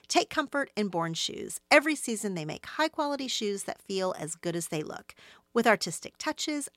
Take comfort in Born Shoes. Every season they make high quality shoes that feel as good as they look. With artistic touches,